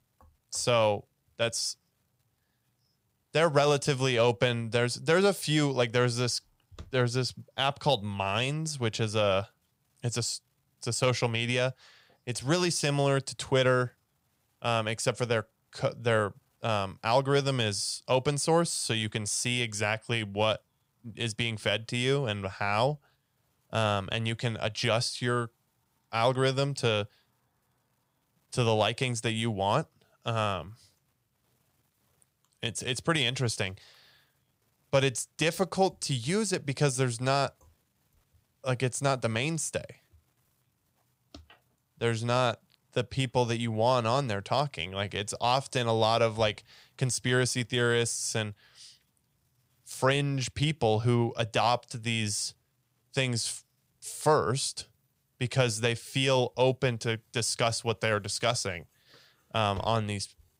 so that's they're relatively open. There's there's a few like there's this there's this app called Minds, which is a it's a it's a social media. It's really similar to Twitter, um, except for their their um, algorithm is open source so you can see exactly what is being fed to you and how um, and you can adjust your algorithm to to the likings that you want um, it's it's pretty interesting but it's difficult to use it because there's not like it's not the mainstay there's not the people that you want on there talking like it's often a lot of like conspiracy theorists and fringe people who adopt these things first because they feel open to discuss what they're discussing um, on these